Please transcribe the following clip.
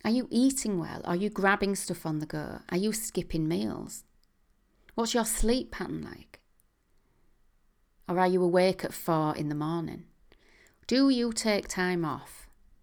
Are you eating well? Are you grabbing stuff on the go? Are you skipping meals? What's your sleep pattern like? Or are you awake at four in the morning? Do you take time off